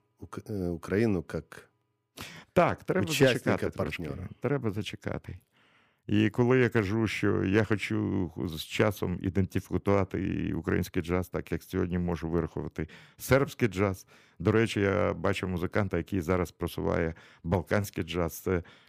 Укра Украину как так, треба партнера. Треба зачекати. І коли я кажу, що я хочу з часом ідентифікувати український джаз, так як сьогодні можу вирахувати сербський джаз, до речі, я бачу музиканта, який зараз просуває балканський джаз Це